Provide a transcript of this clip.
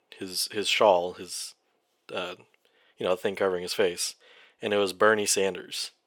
his his shawl, his uh, you know thing covering his face, and it was Bernie Sanders.